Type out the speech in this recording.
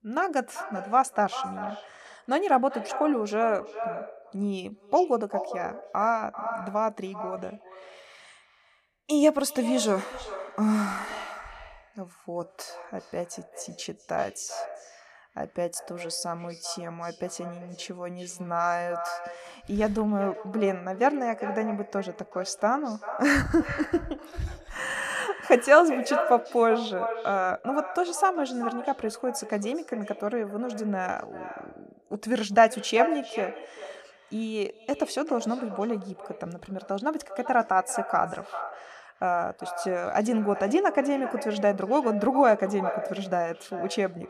на год, на два старше меня. Но они работают в школе уже там, не полгода, как я, а там, 2-3 года. И я просто вижу: вот опять идти читать, опять ту же самую тему, опять они ничего не знают. И я думаю, блин, наверное, я когда-нибудь тоже такой стану. Хотелось бы чуть попозже. Ну, вот то же самое же наверняка происходит с академиками, которые вынуждены утверждать учебники. И это все должно быть более гибко. Там, например, должна быть какая-то ротация кадров. Uh, то есть один год один академик утверждает, другой год другой академик утверждает